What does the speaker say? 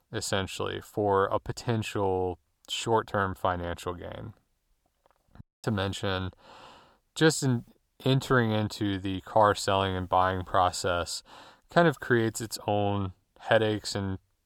essentially, for a potential short term financial gain. to mention, just in Entering into the car selling and buying process kind of creates its own headaches and,